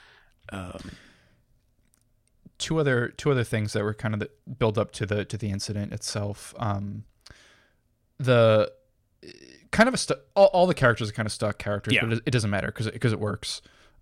two other two other things that were kind of the build up to the to the incident itself. Um, the kind of a st- – all, all the characters are kind of stuck characters, yeah. but it doesn't matter because because it, it works.